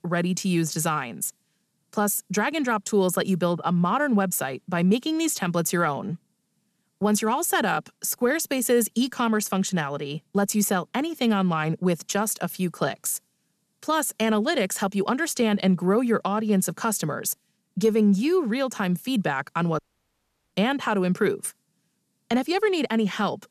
ready to use designs. Plus, drag and drop tools let you build a modern website by making these templates your own. Once you're all set up, Squarespace's e commerce functionality lets you sell anything online with just a few clicks. Plus, analytics help you understand and grow your audience of customers, giving you real time feedback on what's and how to improve. And if you ever need any help,